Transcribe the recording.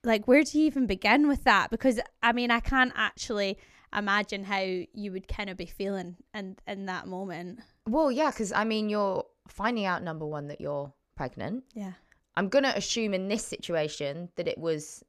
like? Where do you even begin with that? Because I mean, I can't actually imagine how you would kind of be feeling and in, in that moment. Well, yeah, because I mean, you're finding out number one that you're. Pregnant. Yeah. I'm going to assume in this situation that it was